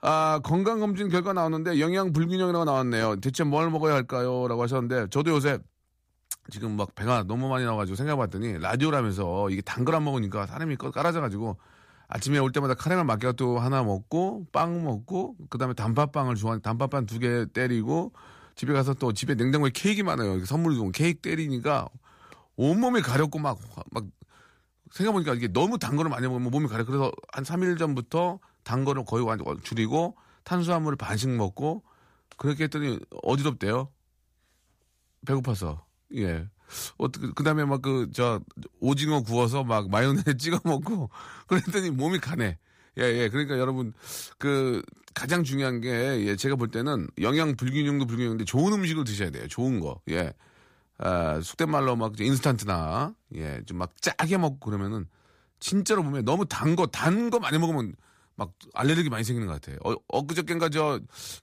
아, 건강검진 결과 나왔는데, 영양불균형이라고 나왔네요. 대체 뭘 먹어야 할까요? 라고 하셨는데, 저도 요새, 지금 막, 배가 너무 많이 나와가지고, 생각해봤더니, 라디오라면서, 이게 단걸안 먹으니까, 사람이 꺼 깔아져가지고, 아침에 올 때마다 카레나 맡겨또 하나 먹고, 빵 먹고, 그 다음에 단팥빵을 좋아해 단팥빵 두개 때리고, 집에 가서 또 집에 냉장고에 케이크가 많아요. 선물도 케이크 때리니까 온몸이 가렵고 막, 막, 생각해보니까 이게 너무 단 거를 많이 먹으면 몸이 가려. 그래서 한 3일 전부터 단 거를 거의 완전 줄이고 탄수화물을 반씩 먹고 그렇게 했더니 어지럽대요. 배고파서. 예. 그 다음에 막 그, 저, 오징어 구워서 막 마요네즈 찍어 먹고 그랬더니 몸이 가네. 예, 예. 그러니까 여러분, 그, 가장 중요한 게, 예, 제가 볼 때는 영양 불균형도 불균형인데 좋은 음식을 드셔야 돼요. 좋은 거. 예. 아 숙된 말로 막 인스턴트나, 예, 좀막 짜게 먹고 그러면은 진짜로 보면 너무 단 거, 단거 많이 먹으면 막 알레르기 많이 생기는 것 같아요. 어, 엊그저겐가 저,